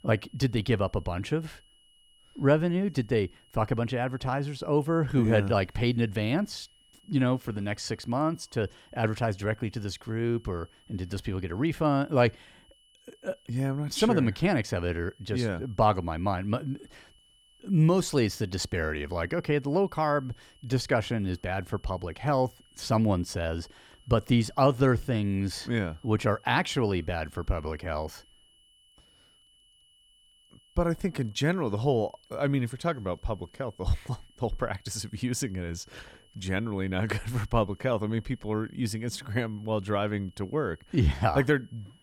Like, did they give up a bunch of revenue? Did they fuck a bunch of advertisers over who yeah. had like paid in advance? You know, for the next six months to advertise directly to this group, or and did those people get a refund? Like, yeah, I'm not some sure. of the mechanics of it are just yeah. boggle my mind. Mostly, it's the disparity of like, okay, the low carb discussion is bad for public health. Someone says, but these other things, yeah. which are actually bad for public health. But I think in general, the whole—I mean, if we're talking about public health, the whole, the whole practice of using it is. Generally not good for public health. I mean, people are using Instagram while driving to work. Yeah, like they're